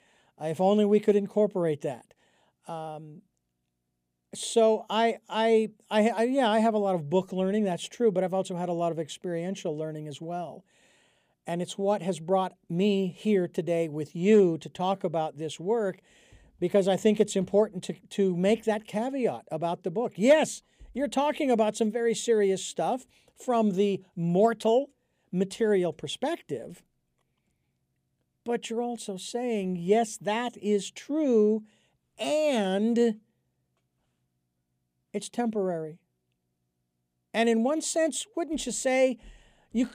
If only we could incorporate that. Um, so I, I I I yeah I have a lot of book learning, that's true, but I've also had a lot of experiential learning as well. And it's what has brought me here today with you to talk about this work because I think it's important to, to make that caveat about the book. Yes, you're talking about some very serious stuff from the mortal material perspective but you're also saying yes that is true and it's temporary and in one sense wouldn't you say you,